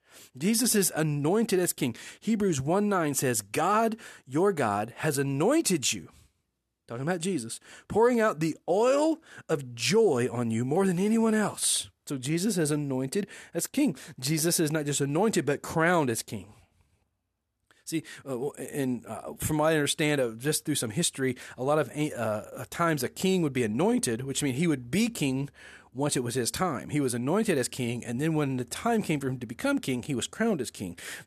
jesus is anointed as king hebrews 1 9 says god your god has anointed you talking about jesus pouring out the oil of joy on you more than anyone else so jesus is anointed as king jesus is not just anointed but crowned as king See, uh, and, uh, from my I understand, of just through some history, a lot of uh, times a king would be anointed, which means he would be king once it was his time. He was anointed as king, and then when the time came for him to become king, he was crowned as king.